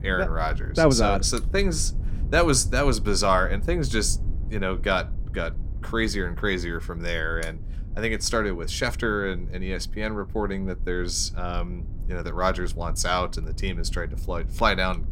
Aaron Rodgers? That was so, so things that was that was bizarre, and things just you know got got crazier and crazier from there. And I think it started with Schefter and, and ESPN reporting that there's. um you know, that Rogers wants out and the team has tried to fly fly down and